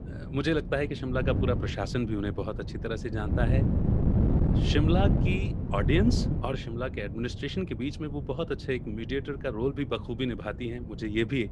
मुझे लगता है कि शिमला का पूरा प्रशासन भी उन्हें बहुत अच्छी तरह से जानता है शिमला की ऑडियंस और शिमला के एडमिनिस्ट्रेशन के बीच में वो बहुत अच्छे एक मीडिएटर का रोल भी बखूबी निभाती हैं मुझे ये भी